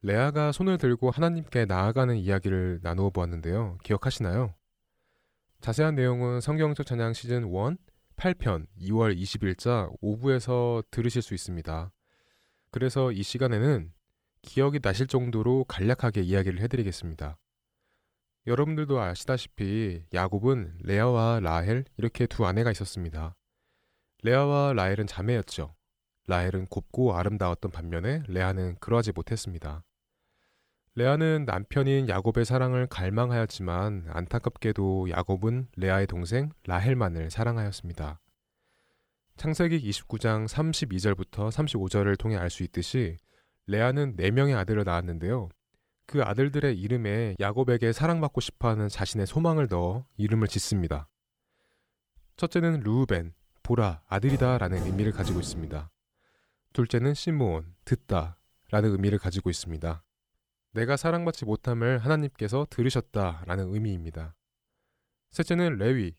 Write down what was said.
레아가 손을 들고 하나님께 나아가는 이야기를 나누어 보았는데요. 기억하시나요? 자세한 내용은 성경적 전향 시즌 1 8편 2월 20일자 5부에서 들으실 수 있습니다. 그래서 이 시간에는 기억이 나실 정도로 간략하게 이야기를 해드리겠습니다. 여러분들도 아시다시피 야곱은 레아와 라헬, 이렇게 두 아내가 있었습니다. 레아와 라헬은 자매였죠. 라헬은 곱고 아름다웠던 반면에 레아는 그러하지 못했습니다. 레아는 남편인 야곱의 사랑을 갈망하였지만 안타깝게도 야곱은 레아의 동생 라헬만을 사랑하였습니다. 창세기 29장 32절부터 35절을 통해 알수 있듯이 레아는 4명의 아들을 낳았는데요. 그 아들들의 이름에 야곱에게 사랑받고 싶어하는 자신의 소망을 넣어 이름을 짓습니다. 첫째는 루벤 보라 아들이다 라는 의미를 가지고 있습니다. 둘째는 시므온 듣다 라는 의미를 가지고 있습니다. 내가 사랑받지 못함을 하나님께서 들으셨다 라는 의미입니다. 셋째는 레위,